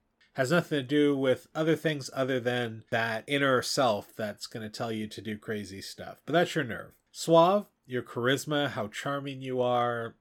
Has nothing to do with other things other than that inner self that's gonna tell you to do crazy stuff. But that's your nerve. Suave your charisma how charming you are